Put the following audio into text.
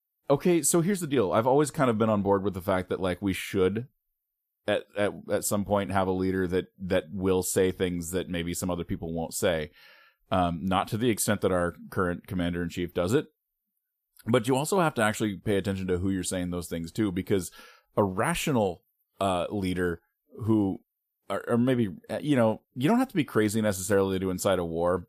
uh, okay. So here's the deal. I've always kind of been on board with the fact that like we should at, at, at some point have a leader that, that will say things that maybe some other people won't say. Um, not to the extent that our current commander in chief does it, but you also have to actually pay attention to who you're saying those things to because a rational uh, leader who are, are maybe you know you don't have to be crazy necessarily to incite a war